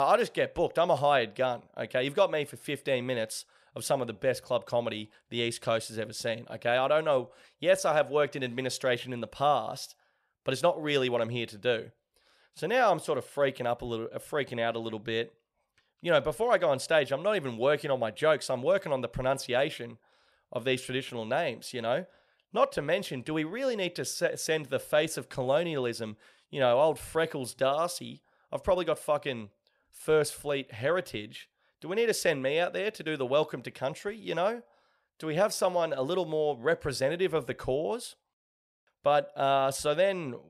I just get booked. I'm a hired gun. Okay. You've got me for 15 minutes of some of the best club comedy the East Coast has ever seen. Okay. I don't know. Yes, I have worked in administration in the past. But it's not really what I'm here to do. So now I'm sort of freaking up a little, uh, freaking out a little bit. You know, before I go on stage, I'm not even working on my jokes. I'm working on the pronunciation of these traditional names. You know, not to mention, do we really need to se- send the face of colonialism? You know, old Freckles Darcy. I've probably got fucking First Fleet heritage. Do we need to send me out there to do the welcome to country? You know, do we have someone a little more representative of the cause? But uh, so then,